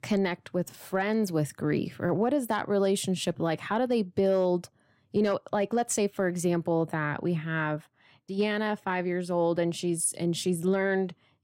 connect with friends with grief or what is that relationship like how do they build you know like let's say for example that we have deanna five years old and she's and she's learned